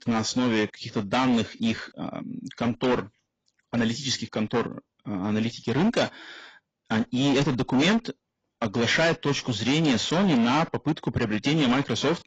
на основе каких-то данных, их а, контор аналитических контор а, аналитики рынка, а, и этот документ оглашает точку зрения Sony на попытку приобретения Microsoft